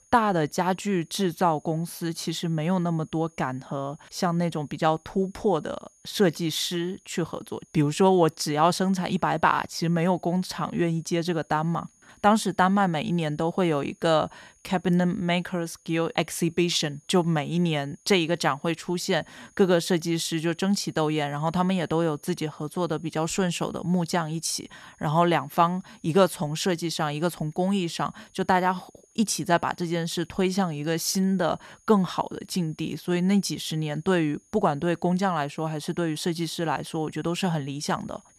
大的家具制造公司其实没有那么多敢和像那种比较突破的设计师去合作。比如说，我只要生产一百把，其实没有工厂愿意接这个单嘛。当时丹麦每一年都会有一个 Cabinet Maker Skill Exhibition，就每一年这一个展会出现，各个设计师就争奇斗艳，然后他们也都有自己合作的比较顺手的木匠一起，然后两方一个从设计上，一个从工艺上，就大家一起在把这件事推向一个新的、更好的境地。所以那几十年，对于不管对工匠来说，还是对于设计师来说，我觉得都是很理想的